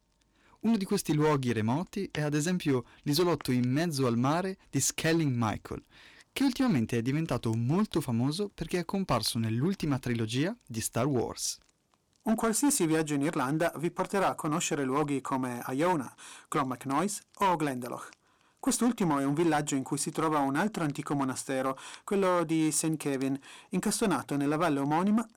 Uno di questi luoghi remoti è, ad esempio, l'isolotto in mezzo al mare di Skelling Michael, che ultimamente è diventato molto famoso perché è comparso nell'ultima trilogia di Star Wars. Un qualsiasi viaggio in Irlanda vi porterà a conoscere luoghi come Iona, Clonmacnoise o Glendalough. Quest'ultimo è un villaggio in cui si trova un altro antico monastero, quello di St. Kevin, incastonato nella valle omonima